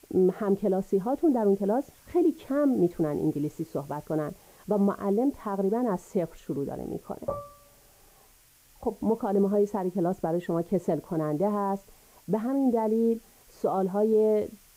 هم کلاسی هاتون در اون کلاس خیلی کم میتونن انگلیسی صحبت کنن و معلم تقریبا از صفر شروع داره میکنه. خب مکالمه های سر کلاس برای شما کسل کننده هست به همین دلیل سوال های